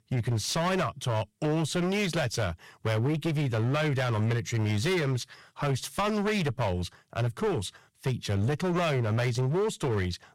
you can sign up to our awesome newsletter where we give you the lowdown on military museums, host fun reader polls, and of course, Feature little known amazing war stories